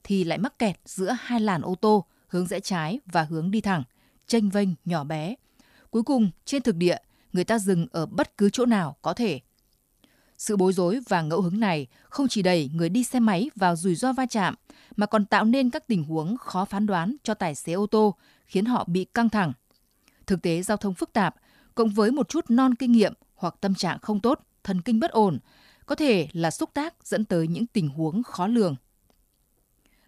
thì lại mắc kẹt giữa hai làn ô tô hướng rẽ trái và hướng đi thẳng, chênh vênh nhỏ bé. Cuối cùng, trên thực địa, người ta dừng ở bất cứ chỗ nào có thể. Sự bối rối và ngẫu hứng này không chỉ đẩy người đi xe máy vào rủi ro va chạm mà còn tạo nên các tình huống khó phán đoán cho tài xế ô tô, khiến họ bị căng thẳng. Thực tế giao thông phức tạp cộng với một chút non kinh nghiệm hoặc tâm trạng không tốt thần kinh bất ổn, có thể là xúc tác dẫn tới những tình huống khó lường.